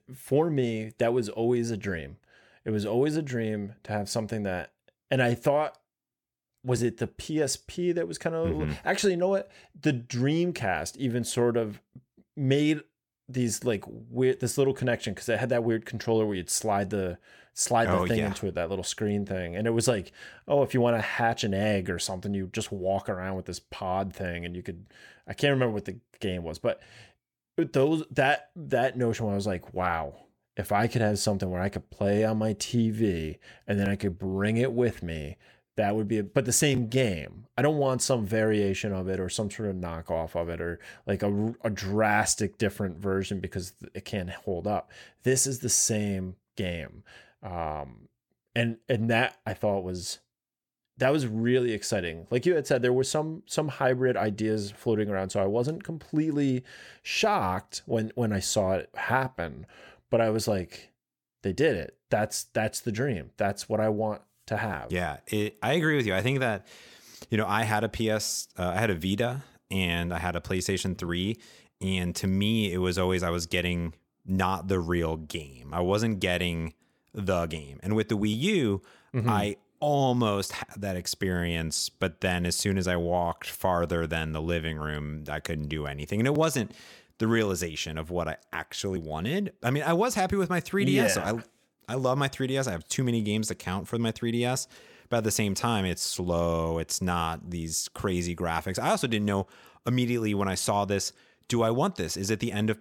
For me, that was always a dream. It was always a dream to have something that, and I thought, was it the PSP that was kind of, Mm -hmm. actually, you know what? The Dreamcast even sort of made, these like weird this little connection because it had that weird controller where you'd slide the slide oh, the thing yeah. into it that little screen thing and it was like oh if you want to hatch an egg or something you just walk around with this pod thing and you could i can't remember what the game was but those that that notion where i was like wow if i could have something where i could play on my tv and then i could bring it with me that would be a, but the same game. I don't want some variation of it or some sort of knockoff of it or like a, a drastic different version because it can't hold up. This is the same game. Um and and that I thought was that was really exciting. Like you had said, there were some some hybrid ideas floating around. So I wasn't completely shocked when when I saw it happen, but I was like, they did it. That's that's the dream. That's what I want. To have. Yeah, it, I agree with you. I think that, you know, I had a PS, uh, I had a Vita and I had a PlayStation 3. And to me, it was always I was getting not the real game. I wasn't getting the game. And with the Wii U, mm-hmm. I almost had that experience. But then as soon as I walked farther than the living room, I couldn't do anything. And it wasn't the realization of what I actually wanted. I mean, I was happy with my 3DS. Yeah. So I, I love my 3DS. I have too many games to count for my 3DS, but at the same time, it's slow. It's not these crazy graphics. I also didn't know immediately when I saw this do I want this? Is it the end of